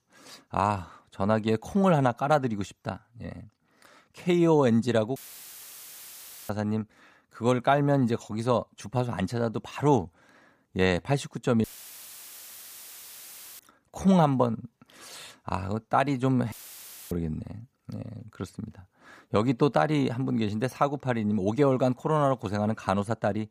아, 전화기에 콩을 하나 깔아드리고 싶다. 예. KONG라고 3644님. 그걸 깔면 이제 거기서 주파수 안 찾아도 바로, 예, 89.1 콩 한번 아, 딸이 좀해 모르겠네. 네, 그렇습니다. 여기 또 딸이 한분 계신데 4981님 5개월간 코로나로 고생하는 간호사 딸이